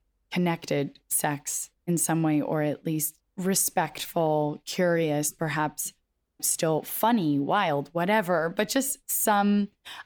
connected sex in some way, or at least respectful, curious, perhaps still funny, wild, whatever, but just some